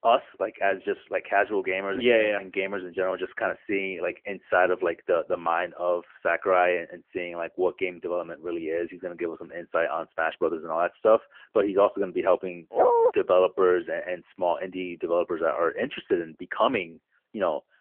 us like as just like casual gamers and, yeah, yeah. and gamers in general just kind of seeing like inside of like the the mind of sakurai and, and seeing like what game development really is he's going to give us some insight on smash brothers and all that stuff but he's also going to be helping developers and, and small indie developers that are interested in becoming you know